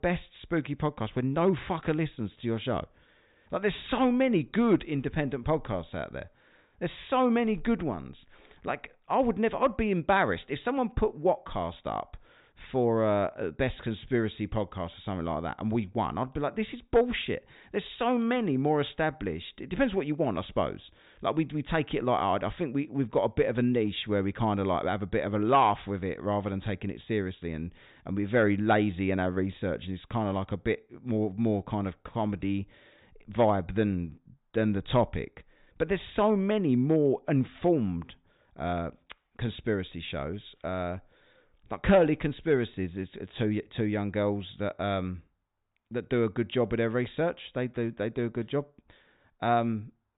best spooky podcast when no fucker listens to your show like there's so many good independent podcasts out there there's so many good ones like i would never i'd be embarrassed if someone put whatcast up for uh best conspiracy podcast or something like that, and we won, I'd be like, this is bullshit. There's so many more established it depends what you want, I suppose. Like we we take it like I oh, I think we, we've got a bit of a niche where we kinda like have a bit of a laugh with it rather than taking it seriously and and we're very lazy in our research and it's kind of like a bit more more kind of comedy vibe than than the topic. But there's so many more informed uh conspiracy shows uh like curly conspiracies is two two young girls that um that do a good job at their research. They do they do a good job. Um,